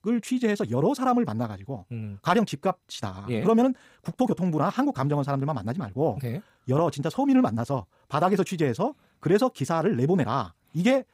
취재해서 여러 사람을 만나 가지고 음. 가령 집값이다 예. 그러면은 국토교통부나 한국 감정원 사람들만 만나지 말고 오케이. 여러 진짜 서민을 만나서 바닥에서 취재해서 그래서 기사를 내보내라. 이게